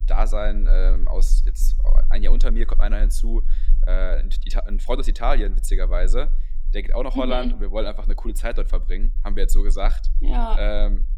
da sein. Äh, aus jetzt ein Jahr unter mir kommt einer hinzu, äh, ein, ein Freund aus Italien, witzigerweise. Der geht auch noch Holland mhm. und wir wollen einfach eine coole Zeit dort verbringen, haben wir jetzt so gesagt. Ja.